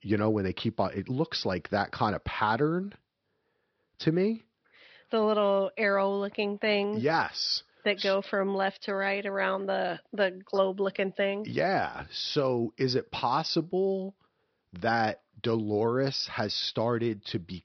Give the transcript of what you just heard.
you know, when they keep on, it looks like that kind of pattern to me. The little arrow looking things, yes, that go from so, left to right around the, the globe looking thing, yeah. So, is it possible? That Dolores has started to